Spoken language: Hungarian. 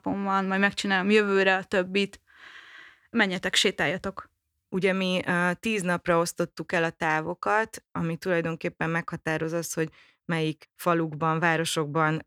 van, majd megcsinálom jövőre a többit. Menjetek, sétáljatok! Ugye mi uh, tíz napra osztottuk el a távokat, ami tulajdonképpen meghatározza az, hogy melyik falukban, városokban